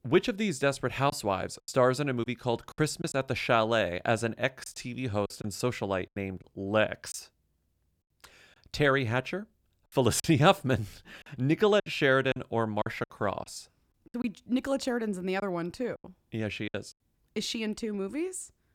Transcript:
Which of these desperate housewives stars in a movie called Christmas at the Chalet as an ex TV host and socialite named Lex? Terry Hatcher? Felicity Huffman? Nicolette Sheridan or Marsha Cross? So we Nicolette Sheridan's in the other one too. Yeah, she is. Is she in two movies?